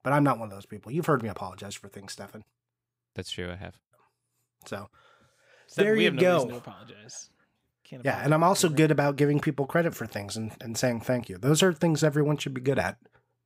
But I'm not one of those people. You've heard me apologize for things, Stefan. That's true. I have. So Stephen, there we have you no go. Reason to apologize. Can't yeah apologize. and i'm also good about giving people credit for things and, and saying thank you those are things everyone should be good at